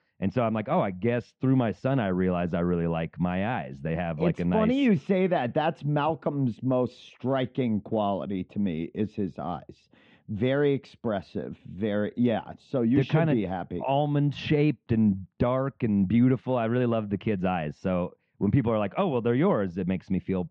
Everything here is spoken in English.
and so I'm like, "Oh, I guess through my son, I realize I really like my eyes. They have like it's a funny nice." Funny you say that. That's Malcolm's most striking quality to me is his eyes. Very expressive. Very yeah. So you They're should kinda be happy. almond shaped and dark and beautiful. I really love the kid's eyes. So. When people are like, "Oh, well, they're yours," it makes me feel